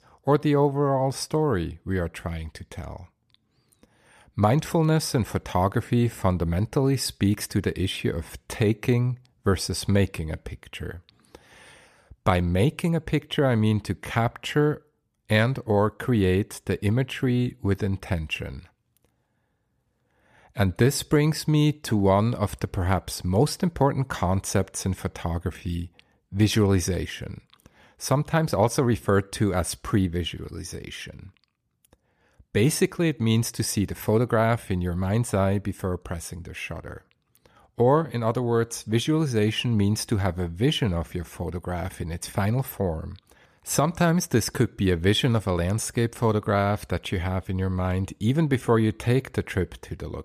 or the overall story we are trying to tell. Mindfulness in photography fundamentally speaks to the issue of taking versus making a picture by making a picture i mean to capture and or create the imagery with intention and this brings me to one of the perhaps most important concepts in photography visualization sometimes also referred to as pre-visualization basically it means to see the photograph in your mind's eye before pressing the shutter or, in other words, visualization means to have a vision of your photograph in its final form. Sometimes this could be a vision of a landscape photograph that you have in your mind even before you take the trip to the